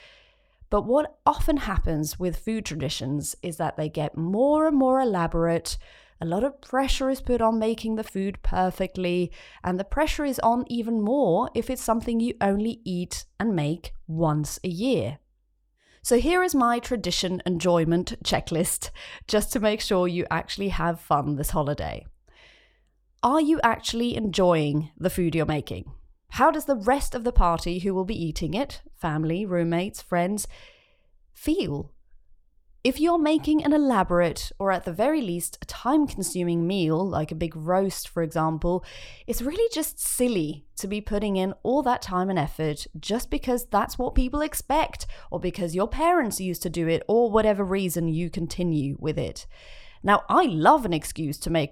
But what often happens with food traditions is that they get more and more elaborate, a lot of pressure is put on making the food perfectly, and the pressure is on even more if it's something you only eat and make once a year. So, here is my tradition enjoyment checklist just to make sure you actually have fun this holiday. Are you actually enjoying the food you're making? How does the rest of the party who will be eating it, family, roommates, friends, feel? If you're making an elaborate or at the very least a time-consuming meal like a big roast for example, it's really just silly to be putting in all that time and effort just because that's what people expect or because your parents used to do it or whatever reason you continue with it. Now, I love an excuse to